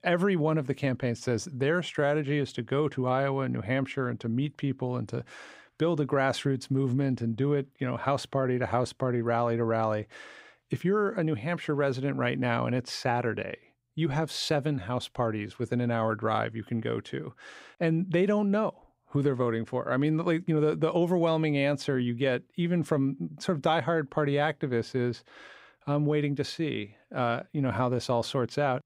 every one of the campaigns says their strategy is to go to iowa and new hampshire and to meet people and to build a grassroots movement and do it, you know, house party to house party, rally to rally. if you're a new hampshire resident right now and it's saturday, you have seven house parties within an hour drive you can go to. and they don't know. Who they're voting for? I mean, like, you know, the, the overwhelming answer you get, even from sort of diehard party activists, is, "I'm waiting to see, uh, you know, how this all sorts out."